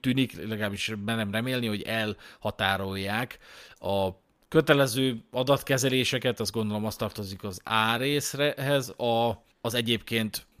tűnik, legalábbis be nem remélni, hogy elhatárolják a kötelező adatkezeléseket, azt gondolom, az tartozik az A részrehez, a, az egyébként